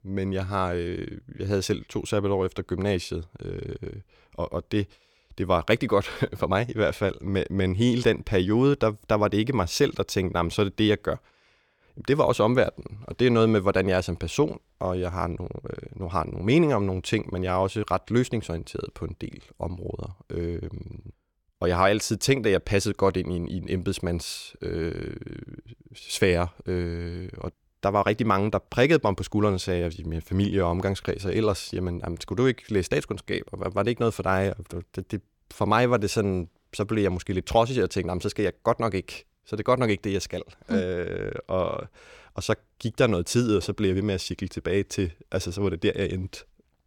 men jeg, har, øh, jeg havde selv to år efter gymnasiet, øh, og, og det, det var rigtig godt for mig i hvert fald, men hele den periode, der, der var det ikke mig selv, der tænkte, så er det det, jeg gør. Det var også omverdenen, og det er noget med, hvordan jeg er som person, og jeg har nogle, øh, nu har nogle meninger om nogle ting, men jeg er også ret løsningsorienteret på en del områder. Øh, og jeg har altid tænkt, at jeg passede godt ind i en, en embedsmandssfære, øh, øh, og der var rigtig mange, der prikkede mig på skuldrene, sagde jeg, min familie og omgangskreds, og ellers, jamen, jamen, skulle du ikke læse statskundskab, og var det ikke noget for dig? For mig var det sådan, så blev jeg måske lidt trodsig, og jeg tænkte, jamen, så skal jeg godt nok ikke så det er godt nok ikke det, jeg skal. Mm. Øh, og, og så gik der noget tid, og så blev jeg ved med at cykle tilbage til, altså så var det der, jeg endte.